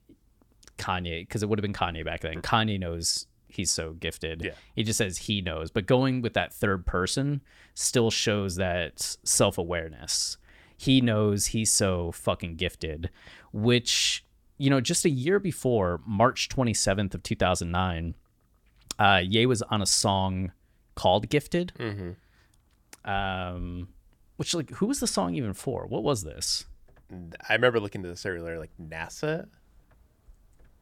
Kanye, because it would have been Kanye back then. Kanye knows he's so gifted. Yeah. He just says he knows. But going with that third person still shows that self awareness. He knows he's so fucking gifted, which. You know, just a year before March 27th of 2009, uh, Ye was on a song called "Gifted," mm-hmm. um, which, like, who was the song even for? What was this? I remember looking into this earlier, like NASA.